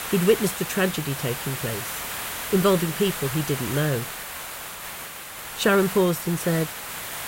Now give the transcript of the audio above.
He'd witnessed a tragedy taking place involving people he didn't know. Sharon paused and said,